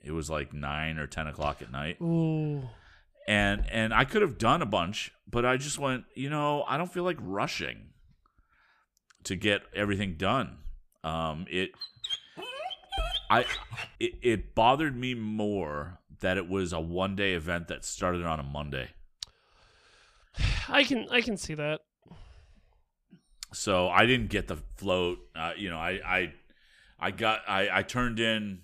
It was like nine or ten o'clock at night. Ooh. And and I could have done a bunch, but I just went, you know, I don't feel like rushing to get everything done um it i it, it bothered me more that it was a one day event that started on a monday i can i can see that so i didn't get the float uh you know i i i got i i turned in